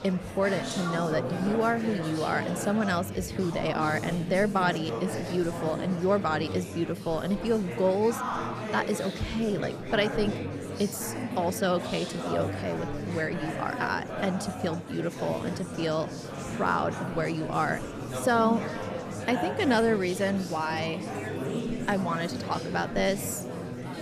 important to know that you are who you are and someone else is who they are and their body is beautiful and your body is beautiful and if you have goals that is okay like but I think it's also okay to be okay with where you are at and to feel beautiful and to feel proud of where you are. So I think another reason why I wanted to talk about this